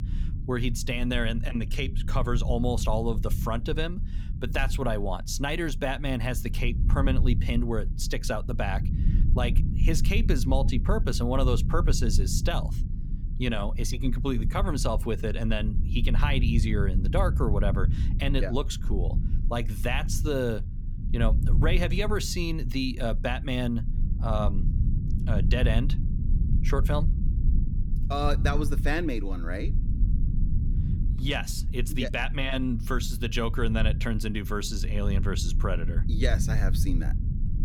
where he'd stand there and, and the cape covers almost all of the front of him. But that's what I want. Snyder's Batman has the cape permanently pinned where it sticks out the back. Like his cape is multi-purpose, and one of those purposes is stealth. You know, is he can completely cover himself with it, and then he can hide easier in the dark or whatever. And it yeah. looks cool. Like that's the you know Ray. Have you ever seen the uh, Batman? Um, a dead end, short film. Uh, that was the fan made one, right? Yes, it's the yeah. Batman versus the Joker, and then it turns into versus Alien versus Predator. Yes, I have seen that.